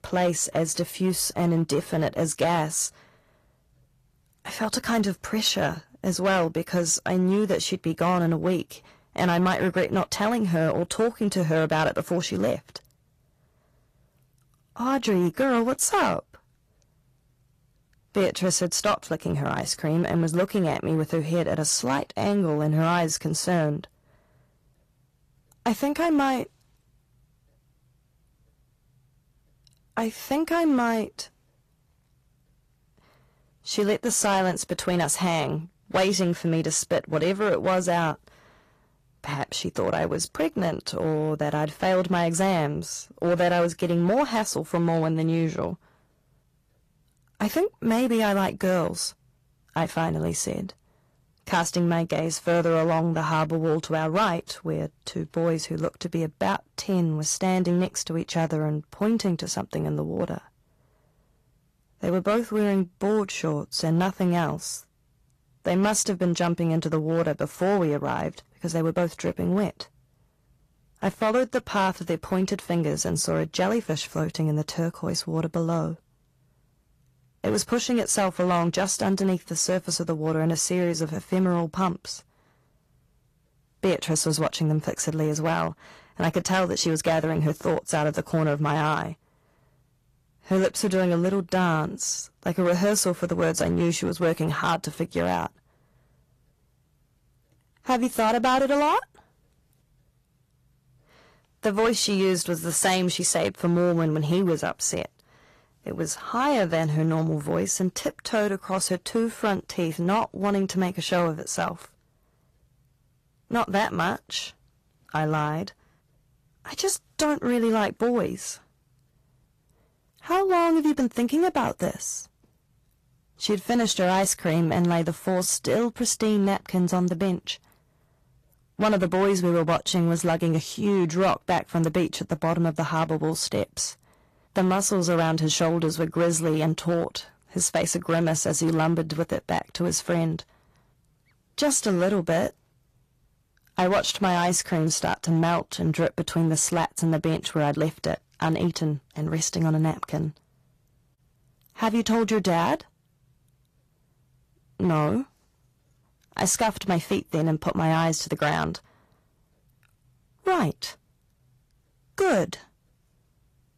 place, as diffuse and indefinite as gas. I felt a kind of pressure as well because I knew that she'd be gone in a week and I might regret not telling her or talking to her about it before she left. Audrey, girl, what's up?" Beatrice had stopped licking her ice cream, and was looking at me with her head at a slight angle and her eyes concerned. "I think I might-I think I might-" She let the silence between us hang, waiting for me to spit whatever it was out perhaps she thought i was pregnant or that i'd failed my exams or that i was getting more hassle from morwen than usual i think maybe i like girls i finally said casting my gaze further along the harbour wall to our right where two boys who looked to be about ten were standing next to each other and pointing to something in the water they were both wearing board shorts and nothing else they must have been jumping into the water before we arrived. Because they were both dripping wet. I followed the path of their pointed fingers and saw a jellyfish floating in the turquoise water below. It was pushing itself along just underneath the surface of the water in a series of ephemeral pumps. Beatrice was watching them fixedly as well, and I could tell that she was gathering her thoughts out of the corner of my eye. Her lips were doing a little dance, like a rehearsal for the words I knew she was working hard to figure out. Have you thought about it a lot? The voice she used was the same she saved for Mormon when he was upset. It was higher than her normal voice and tiptoed across her two front teeth, not wanting to make a show of itself. Not that much, I lied. I just don't really like boys. How long have you been thinking about this? She had finished her ice cream and laid the four still pristine napkins on the bench. One of the boys we were watching was lugging a huge rock back from the beach at the bottom of the harbour wall steps. The muscles around his shoulders were grisly and taut, his face a grimace as he lumbered with it back to his friend. Just a little bit. I watched my ice cream start to melt and drip between the slats in the bench where I'd left it, uneaten and resting on a napkin. Have you told your dad? No. I scuffed my feet then and put my eyes to the ground. Right. Good.